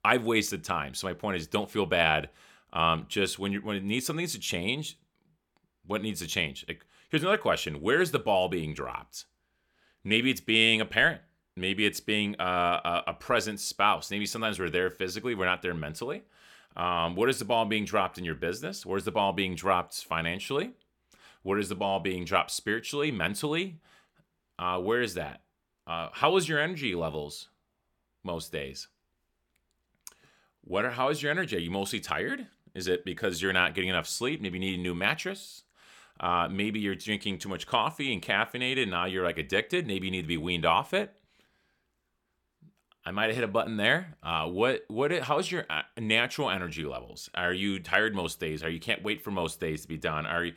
I've wasted time, so my point is, don't feel bad. Um Just when you when it needs something to change. What needs to change? Here's another question. Where is the ball being dropped? Maybe it's being a parent. Maybe it's being a, a, a present spouse. Maybe sometimes we're there physically, we're not there mentally. Um, what is the ball being dropped in your business? Where is the ball being dropped financially? Where is the ball being dropped spiritually, mentally? Uh, where is that? Uh, how is your energy levels most days? What are, How is your energy? Are you mostly tired? Is it because you're not getting enough sleep? Maybe you need a new mattress? Uh, maybe you're drinking too much coffee and caffeinated and now you're like addicted maybe you need to be weaned off it. I might have hit a button there. Uh, what, what it, how's your natural energy levels? Are you tired most days? Are you can't wait for most days to be done? are you